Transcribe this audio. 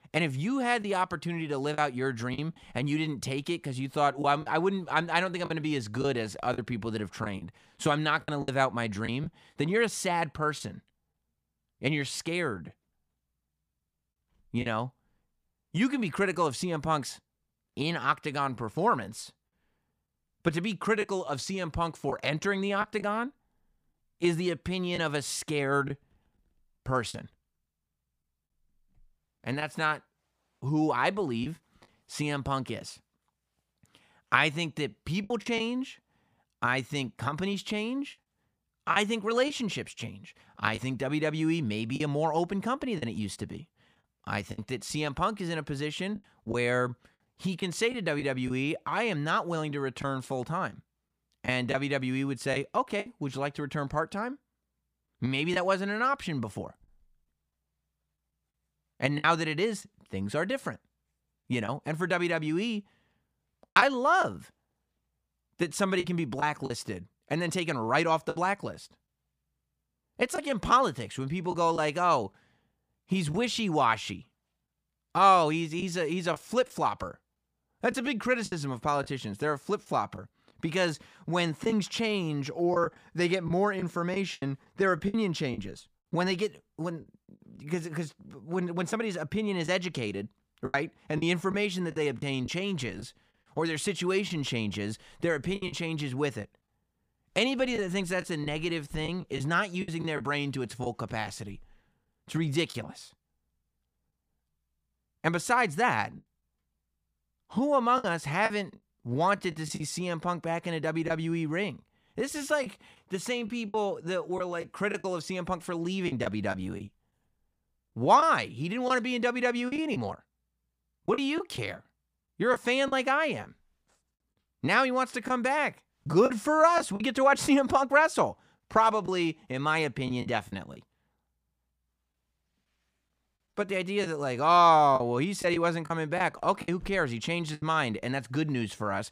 and if you had the opportunity to live out your dream and you didn't take it cuz you thought well I'm, i wouldn't I'm, i don't think i'm going to be as good as other people that have trained so i'm not going to live out my dream then you're a sad person and you're scared you know you can be critical of cm punk's in octagon performance but to be critical of CM Punk for entering the octagon is the opinion of a scared person. And that's not who I believe CM Punk is. I think that people change. I think companies change. I think relationships change. I think WWE may be a more open company than it used to be. I think that CM Punk is in a position where. He can say to WWE, I am not willing to return full time. And WWE would say, "Okay, would you like to return part time?" Maybe that wasn't an option before. And now that it is, things are different. You know, and for WWE, I love that somebody can be blacklisted and then taken right off the blacklist. It's like in politics when people go like, "Oh, he's wishy-washy." "Oh, he's, he's a he's a flip-flopper." that's a big criticism of politicians they're a flip-flopper because when things change or they get more information their opinion changes when they get when because when, when somebody's opinion is educated right and the information that they obtain changes or their situation changes their opinion changes with it anybody that thinks that's a negative thing is not using their brain to its full capacity it's ridiculous and besides that who among us haven't wanted to see CM Punk back in a WWE ring? This is like the same people that were like critical of CM Punk for leaving WWE. Why? He didn't want to be in WWE anymore. What do you care? You're a fan like I am. Now he wants to come back. Good for us. We get to watch CM Punk wrestle. Probably, in my opinion, definitely. But the idea that, like, oh, well, he said he wasn't coming back. Okay, who cares? He changed his mind, and that's good news for us